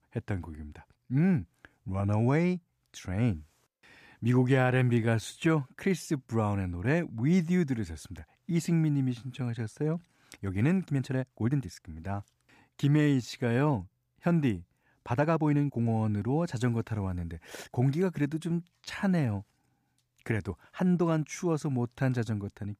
했던 곡입니다. 음, Runaway Train. 미국의 R&B 가수죠. 크리스 브라운의 노래 With You 들으셨습니다. 이승민님이 신청하셨어요. 여기는 김현철의 골든디스크입니다. 김혜인씨가요, 현디. 바다가 보이는 공원으로 자전거 타러 왔는데 공기가 그래도 좀 차네요. 그래도 한동안 추워서 못한 자전거 타니